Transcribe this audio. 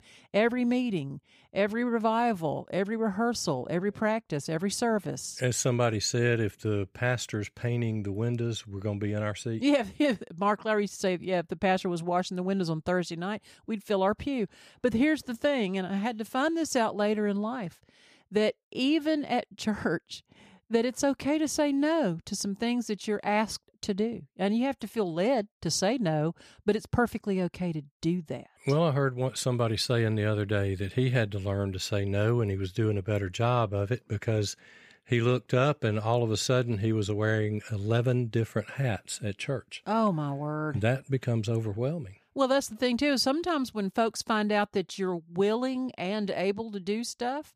every meeting every revival every rehearsal every practice every service as somebody said if the pastor's painting the windows we're going to be in our seat yeah, yeah. mark larry said yeah if the pastor was washing the windows on thursday night we'd fill our pew but here's the thing and i had to find this out later in life that even at church that it's okay to say no to some things that you're asked to do. And you have to feel led to say no, but it's perfectly okay to do that. Well, I heard somebody saying the other day that he had to learn to say no and he was doing a better job of it because he looked up and all of a sudden he was wearing 11 different hats at church. Oh, my word. That becomes overwhelming. Well, that's the thing too. Is sometimes when folks find out that you're willing and able to do stuff,